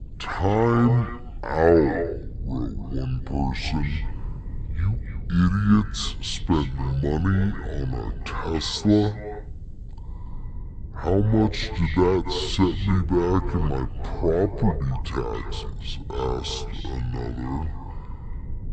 Time out, wrote one person. You idiots spent money on a Tesla. How much did that set me back in my property taxes? asked another.